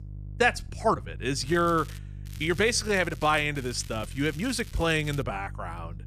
that's part of it. Is your you're basically having to buy into this stuff you have music playing in the background